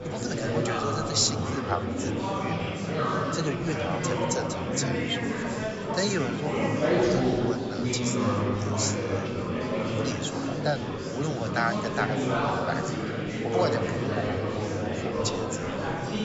一部分人可能会觉得说，这这心字旁的字念晕嘛，这个晕好像才是正常的成语说法，但也有人说不温不火，这个温呢，其实也是合理的说法，但。无论如何，大家应该大概都能明白，就是我不管讲不孕不火或不温不火，其实指的就是